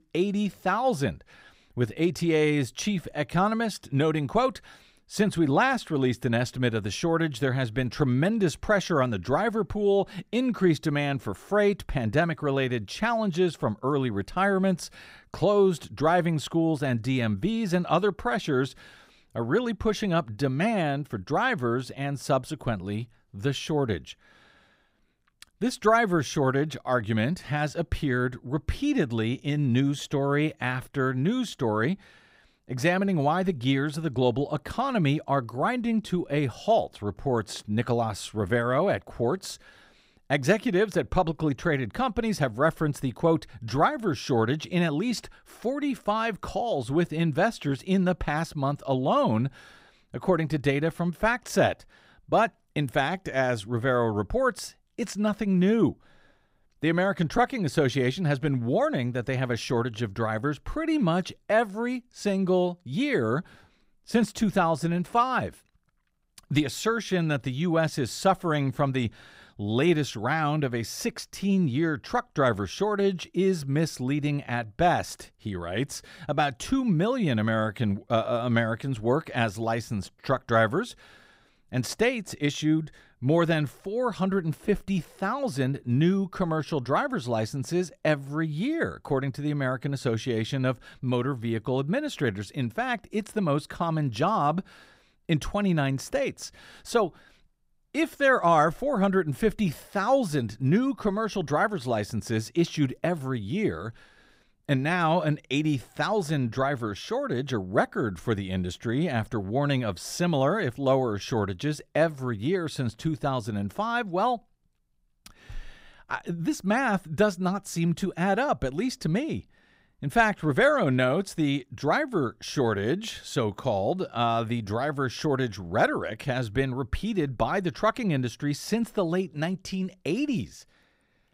80000 with ata's chief economist noting quote since we last released an estimate of the shortage there has been tremendous pressure on the driver pool increased demand for freight pandemic related challenges from early retirements closed driving schools and dmvs and other pressures are really pushing up demand for drivers and subsequently the shortage This driver shortage argument has appeared repeatedly in news story after news story Examining why the gears of the global economy are grinding to a halt, reports Nicolas Rivero at Quartz. Executives at publicly traded companies have referenced the quote "driver shortage" in at least 45 calls with investors in the past month alone, according to data from FactSet. But in fact, as Rivero reports, it's nothing new. The American Trucking Association has been warning that they have a shortage of drivers pretty much every single year since 2005. The assertion that the US is suffering from the latest round of a 16-year truck driver shortage is misleading at best, he writes. About 2 million American uh, Americans work as licensed truck drivers. And states issued more than 450,000 new commercial driver's licenses every year, according to the American Association of Motor Vehicle Administrators. In fact, it's the most common job in 29 states. So, if there are 450,000 new commercial driver's licenses issued every year, and now an 80,000 driver shortage, a record for the industry, after warning of similar, if lower, shortages every year since 2005. Well, I, this math does not seem to add up, at least to me. In fact, Rivero notes the driver shortage, so called, uh, the driver shortage rhetoric, has been repeated by the trucking industry since the late 1980s.